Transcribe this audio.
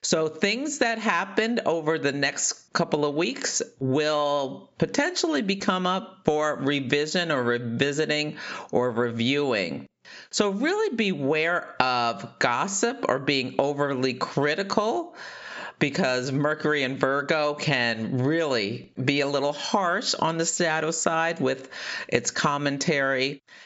So, things that happened over the next couple of weeks will potentially become up for revision or revisiting or reviewing. So, really beware of gossip or being overly critical because Mercury and Virgo can really be a little harsh on the shadow side with its commentary.